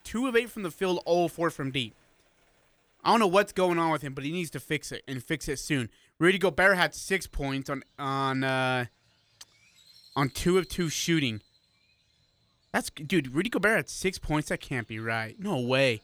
two of eight from the field, all oh four from deep. I don't know what's going on with him, but he needs to fix it and fix it soon. Rudy Gobert had six points on on uh, on two of two shooting. That's dude. Rudy Gobert had six points. That can't be right. No way.